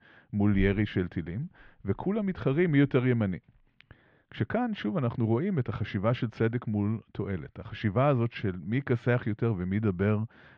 מול ירי של טילים, וכולם מתחרים מי יותר ימני. כשכאן, שוב, אנחנו רואים את החשיבה של צדק מול תועלת. החשיבה הזאת של מי יכסח יותר ומי ידבר